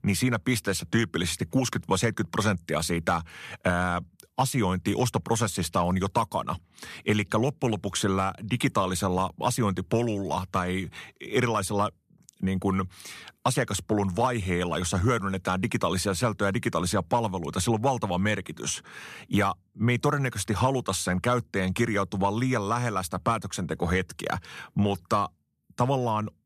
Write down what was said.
niin siinä pisteessä tyypillisesti 60-70 prosenttia siitä asiointi ostoprosessista on jo takana. Eli loppujen lopuksi digitaalisella asiointipolulla tai erilaisella niin kuin, asiakaspolun vaiheilla, jossa hyödynnetään digitaalisia sältöjä ja digitaalisia palveluita, sillä on valtava merkitys. Ja me ei todennäköisesti haluta sen käyttäjän kirjautuvan liian lähellä sitä päätöksentekohetkeä, mutta tavallaan